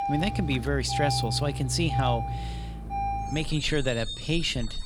I mean, that can be very stressful. So I can see how making sure that a patient,